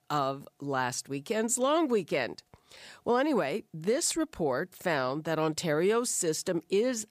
of last weekend's long weekend. Well, anyway, this report found that Ontario's system is